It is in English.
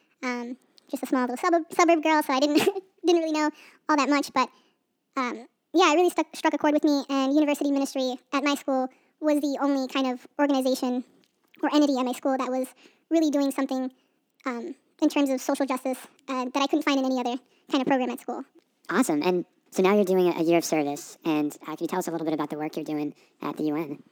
um, just a small little suburb, suburb girl, so I didn't didn't really know all that much. But um, yeah, it really stuck, struck a chord with me. And university ministry at my school was the only kind of organization or entity at my school that was really doing something. Um, in terms of social justice uh, that i couldn't find in any other kind of program at school awesome and so now you're doing a, a year of service and uh, can you tell us a little bit about the work you're doing at the un